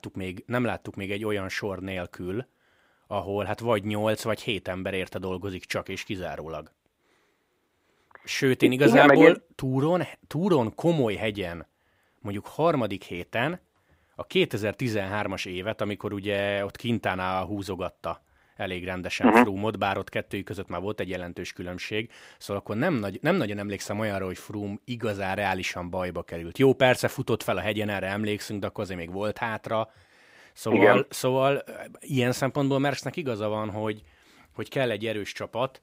még, nem láttuk még egy olyan sor nélkül, ahol hát vagy nyolc, vagy 7 ember érte dolgozik csak és kizárólag. Sőt, én igazából túron, túron komoly hegyen, mondjuk harmadik héten, a 2013-as évet, amikor ugye ott Kintánál húzogatta elég rendesen froome Frumot, bár ott kettői között már volt egy jelentős különbség, szóval akkor nem, nagy, nem, nagyon emlékszem olyanra, hogy Frum igazán reálisan bajba került. Jó, persze futott fel a hegyen, erre emlékszünk, de akkor azért még volt hátra. Szóval, Igen. szóval ilyen szempontból Mersznek igaza van, hogy, hogy kell egy erős csapat,